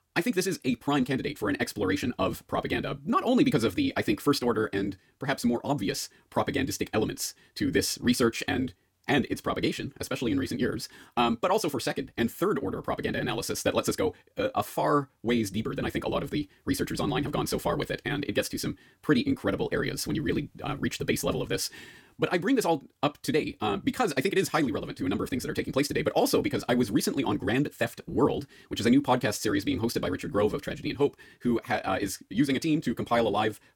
I think this is a prime candidate for an exploration of propaganda, not only because of the, I think, first order and perhaps more obvious propagandistic elements to this research and and its propagation, especially in recent years, um, but also for second and third order propaganda analysis that lets us go uh, a far ways deeper than I think a lot of the researchers online have gone so far with it. And it gets to some pretty incredible areas when you really uh, reach the base level of this. But I bring this all. Up today, um, because I think it is highly relevant to a number of things that are taking place today, but also because I was recently on Grand Theft World, which is a new podcast series being hosted by Richard Grove of Tragedy and Hope, who ha- uh, is using a team to compile a live